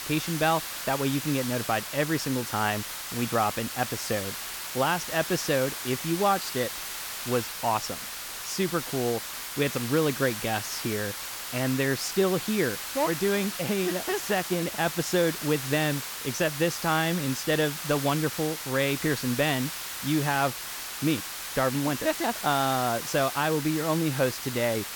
bell. That way you can get notified every single time we drop an episode. Last episode, if you watched it, was awesome super cool we had some really great guests here and they're still here we're doing a second episode with them except this time instead of the wonderful ray pearson ben you have me darvin Fuentes. Uh so i will be your only host today